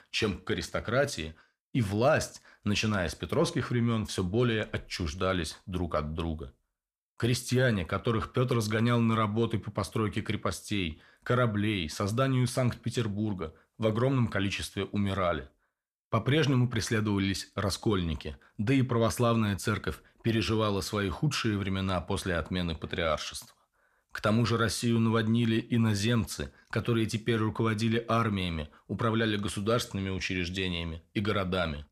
чем к аристократии, и власть, начиная с петровских времен, все более отчуждались друг от друга. Крестьяне, которых Петр сгонял на работы по постройке крепостей, кораблей, созданию Санкт-Петербурга в огромном количестве умирали. По-прежнему преследовались раскольники, да и православная церковь переживала свои худшие времена после отмены патриаршества. К тому же Россию наводнили иноземцы, которые теперь руководили армиями, управляли государственными учреждениями и городами.